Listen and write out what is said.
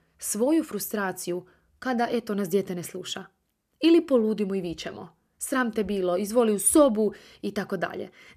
svoju frustraciju kada eto nas dijete ne sluša ili poludimo i vićemo sram te bilo, izvoli u sobu i tako dalje.